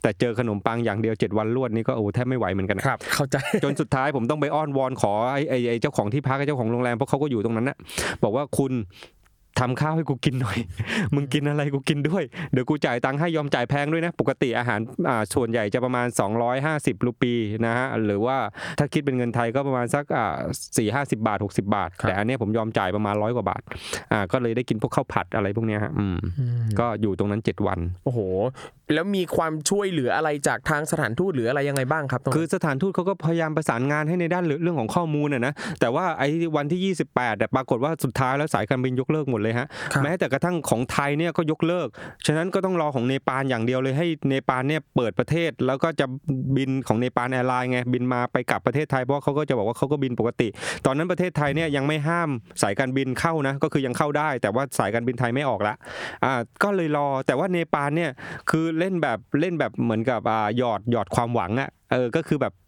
ต่เจอขนมปังอย่างเดียว7วันรวดนี่ก็โอ้โแทบไม่ไหวเหมือนกันครับเข้าใจจนสุดท้ายผมต้องไปอ้อนวอนขอไอ้ไอไอเจ้าของที่พักไอ้เจ้าของโรงแรมเพราะเขาก็อยู่ตรงนั้นนะบอกว่าคุณทำข้าวให้กูกินหน่อยมึงกินอะไรกูกินด้วย,ดวยเดี๋ยวกูจ่ายตังค์ให้ยอมจ่ายแพงด้วยนะปกติอาหารอ่าส่วนใหญ่จะประมาณ250รูปีนะฮะหรือว่าถ้าคิดเป็นเงินไทยก็ประมาณสักอ่าสี่บาท60บาทแต่อันนี้ผมยอมจ่ายประมาณร0อยกว่าบาทอ่าก็เลยได้กินพวกข้าวผัดอะไรพวกเนี้ยฮะอืมก็มอ,มอ,มอ,มอยู่ตรงนั้น7วันโอ้โหแล้วมีความช่วยเหลืออะไรจากทางสถานทูตหรืออะไรยังไงบ้างครับคือสถานทูตเขาก็พยายามประสานงานให้ในด้านเรื่องของข้อมูลนะนะแต่ว่าไอ้วันที่28่สิบแต่ปรากฏว่าสุดท้ายแล้วสายการบินยกเลิกหมดเลยฮะแ ม้แต่กระทั่งของไทยเนี่ยก็ยกเลิกฉะนั้นก็ต้องรอของเนปาลอย่างเดียวเลยให้เนปาลเนี่ยเปิดประเทศแล้วก็จะบินของเนปาลแอร์ไลน์ไงบินมาไปกลับประเทศไทยเพราะเขาก็จะบอกว่าเขาก็บินปกติตอนนั้นประเทศไทยเนี่ยยังไม่ห้ามสายการบินเข้านะก็คือยังเข้าได้แต่ว่าสายการบินไทยไม่ออกละอ่าก็เลยรอแต่ว่าเนปาลเนี่ยคือเล่นแบบเล่นแบบเหมือนกับอ่าหยอดหยอดความหวังอ่ะเออก็คือแบบ